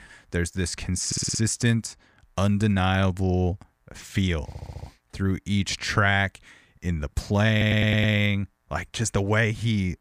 there's this consistent undeniable feel through each track in the playing like just the way he